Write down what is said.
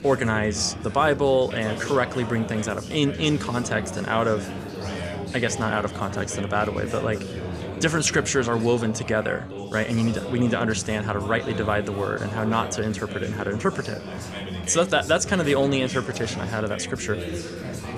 organize the bible and correctly bring things out of in, in context and out of i guess not out of context in a bad way but like different scriptures are woven together right and you need to, we need to understand how to rightly divide the word and how not to interpret it and how to interpret it so that's, that, that's kind of the only interpretation i had of that scripture